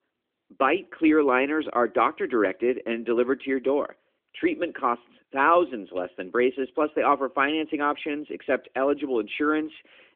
Bite clear liners are doctor directed and delivered to your door. Treatment costs thousands less than braces, plus, they offer financing options, accept eligible insurance,